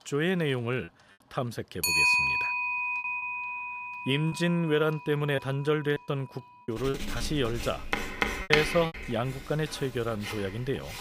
내용을 탐색해 보겠습니다 임진왜란 때문에 단절됐던 국교를 다시 열자 해서 양국 간에 체결한 조약인데요